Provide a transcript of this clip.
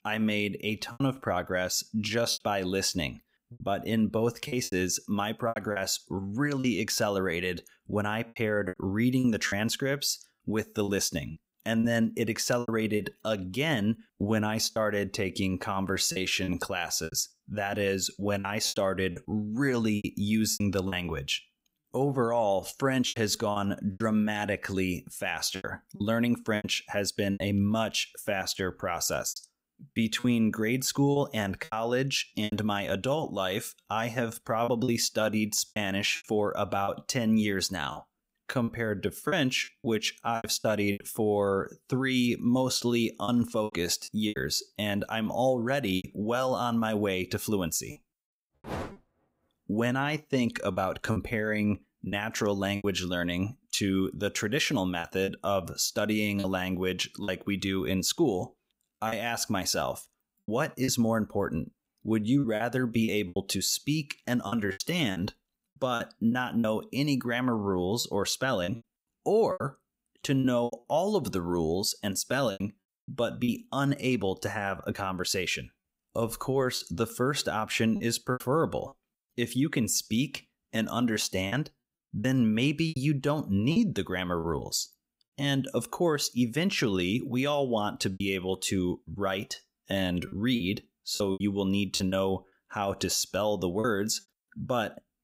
I made a ton of progress just by listening. But in both cases, my progress really accelerated when I paired reading the transcripts with the listening. And then it accelerated again when I started taking conversation classes. That is, when I started really using the language. Overall, French has gone dramatically faster. Learning French has been a much faster process. Between grade school and college and my adult life, I have probably studied Spanish for about 10 years now. Compared to French, which I've studied for three mostly unfocused years, and I'm already well on my way to fluency. When I think about comparing natural language learning to the traditional method of studying a language like we do in school, I ask myself, what is more important? Would you rather be able to speak and understand, but not know any grammar rules or spelling, or to know all of the rules and spelling, but be unable to have a conversation? Of course, the first option is preferable. If you can speak and understand, then maybe you don't need the grammar rules. And of course, eventually, we all want to be able to write and read, so you will need to know how to spell the words. But